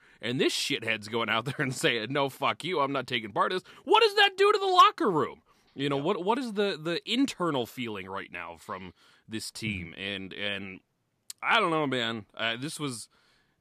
and this shithead's going out there and saying, "No, fuck you, I'm not taking part of this." What does that do to the locker room? You know yeah. what? What is the the internal feeling right now from this team? Mm. And and I don't know, man. Uh, this was